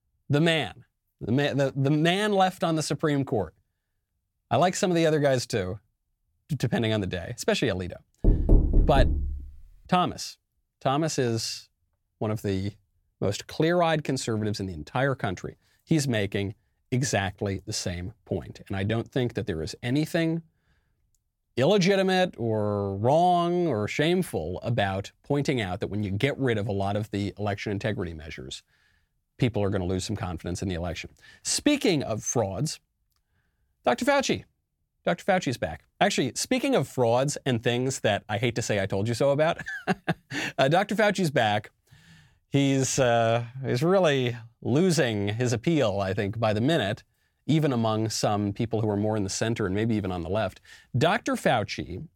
the man, the man- the, the man left on the Supreme Court. I like some of the other guys too, depending on the day, especially Alito. But Thomas, Thomas is one of the most clear-eyed conservatives in the entire country. He's making exactly the same point. And I don't think that there is anything illegitimate or wrong or shameful about pointing out that when you get rid of a lot of the election integrity measures, people are going to lose some confidence in the election. Speaking of frauds, Dr. Fauci. Dr. Fauci's back. Actually, speaking of frauds and things that I hate to say I told you so about. uh, Dr. Fauci's back. He's, uh, he's really losing his appeal, I think, by the minute, even among some people who are more in the center and maybe even on the left. Dr. Fauci